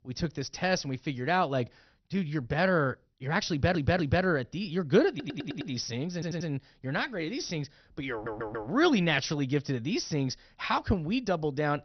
we took this test and we figured out like dude you're better you're actually better at the you're good at these things and you're not great at these things but you're really naturally gifted at these things how can we double down